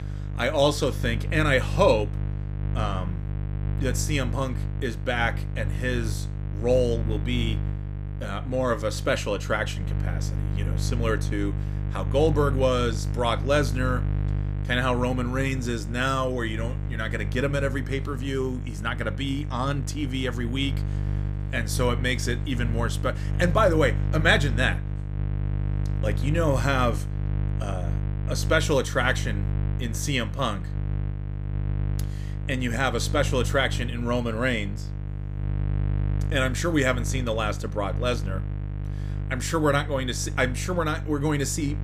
I also think, and I hope, um, that CM Punk is back, and his role will be. Uh, more of a special attraction capacity, you know, similar to how Goldberg was, Brock Lesnar, kind of how Roman Reigns is now, where you don't, you're not going to get him at every pay per view. He's not going to be on TV every week. And so it makes it even more special. And by the way, imagine that. Like, you know, have uh, a special attraction in CM Punk and you have a special attraction in Roman Reigns and I'm sure we haven't seen the last of Brock Lesnar. I'm sure we're not going to see, I'm sure we're not, we're going to see